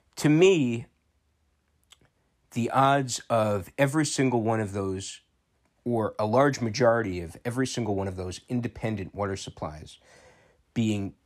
To me, the odds of every single one of those or a large majority of every single one of those independent water supplies being